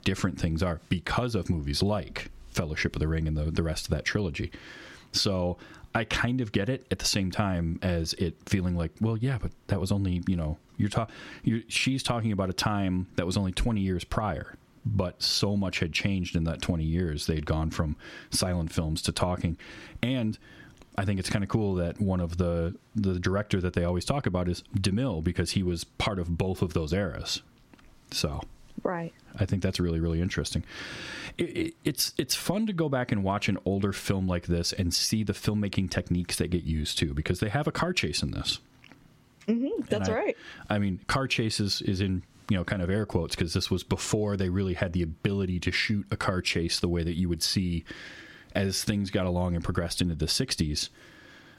different things are because of movies like Fellowship of the Ring and the the rest of that trilogy. So I kind of get it at the same time as it feeling like, well, yeah, but that was only you know you're talking, you're, she's talking about a time that was only twenty years prior, but so much had changed in that twenty years. They had gone from silent films to talking, and I think it's kind of cool that one of the the director that they always talk about is DeMille because he was part of both of those eras. So, right, I think that's really really interesting. It, it, it's it's fun to go back and watch an older film like this and see the filmmaking techniques that get used to because they have a car chase in this. Mhm. That's I, right. I mean, car chases is in, you know, kind of air quotes because this was before they really had the ability to shoot a car chase the way that you would see as things got along and progressed into the 60s. Um, sure.